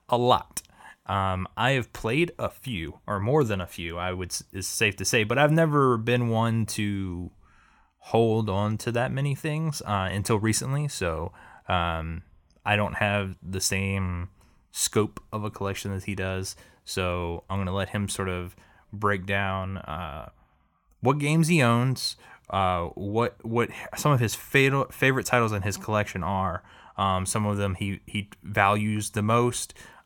a lot. Um, I have played a few or more than a few I would is safe to say but I've never been one to hold on to that many things uh, until recently so um, I don't have the same scope of a collection as he does so I'm gonna let him sort of break down uh, what games he owns uh, what what some of his fatal, favorite titles in his collection are um, some of them he he values the most.